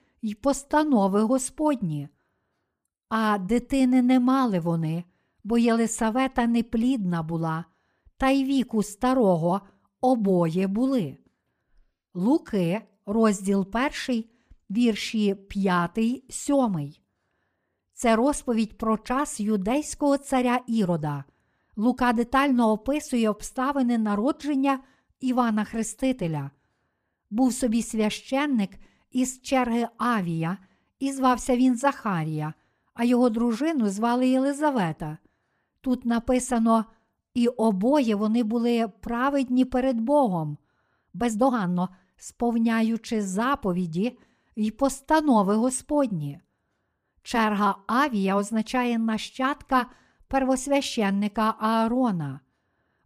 й постанови Господні. А дитини не мали вони, бо Єлисавета неплідна була, та й віку старого обоє були. Луки, розділ перший, вірші п'ятий, сьомий. Це розповідь про час Юдейського царя Ірода. Лука детально описує обставини народження Івана Хрестителя. Був собі священник із черги Авія, і звався він Захарія, а його дружину звали Єлизавета. Тут написано І обоє вони були праведні перед Богом, бездоганно сповняючи заповіді й постанови Господні. Черга Авія означає нащадка. Первосвященника Аарона.